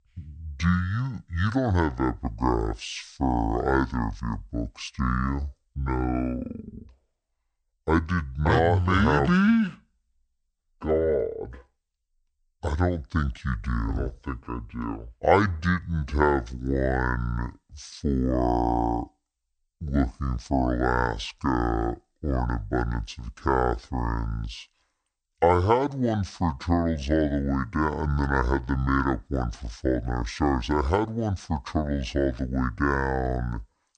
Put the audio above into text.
Do you you don't have epigraphs for either of your books, do you? No, I did not I maybe. Have... God, I don't think you do. I don't think I do. I didn't have one for looking for Alaska or an abundance of Catherines. I had one for turtles all the way down and then I had the made up one for Fall in our stars. I had one for turtles all the way down